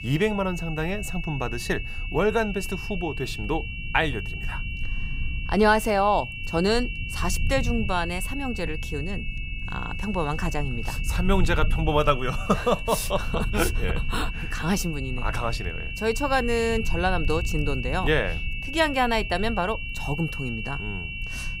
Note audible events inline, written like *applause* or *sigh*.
200만원 상당의 상품 받으실 월간베스트 후보 되심도 알려드립니다. 안녕하세요. 저는 40대 중반의 3형제를 키우는 아 평범한 가장입니다. 삼형제가 평범하다고요. *웃음* 예. *웃음* 강하신 분이네요. 아 강하시네요. 예. 저희 처가는 전라남도 진도인데요. 예. 특이한 게 하나 있다면 바로 저금통입니다. 음.